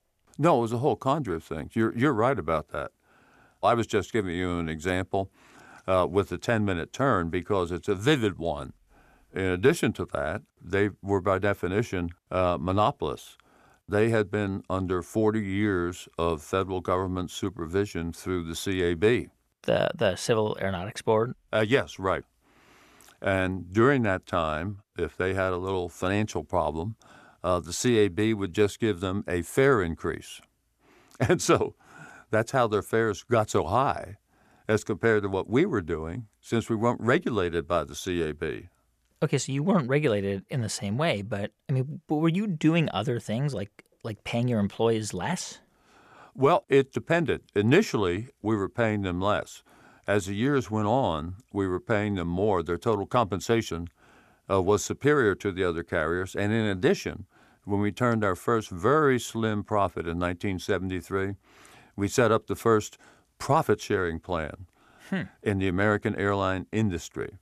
No, it was a whole conjure of things. You're, you're right about that. I was just giving you an example uh, with the 10-minute turn because it's a vivid one. In addition to that, they were by definition uh, monopolists. They had been under forty years of federal government supervision through the CAB, the, the Civil Aeronautics Board. Uh, yes, right. And during that time, if they had a little financial problem, uh, the CAB would just give them a fare increase. And so, that's how their fares got so high, as compared to what we were doing, since we weren't regulated by the CAB. Okay, so you weren't regulated in the same way, but I mean, but were you doing other things like like paying your employees less? Well, it depended. Initially, we were paying them less. As the years went on, we were paying them more. Their total compensation uh, was superior to the other carriers, and in addition, when we turned our first very slim profit in 1973, we set up the first profit-sharing plan hmm. in the American airline industry.